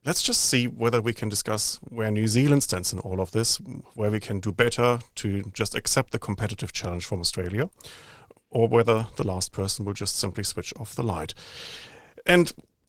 let's just see whether we can discuss where New Zealand stands in all of this, where we can do better to just accept the competitive challenge from Australia, or whether the last person will just simply switch off the light. And...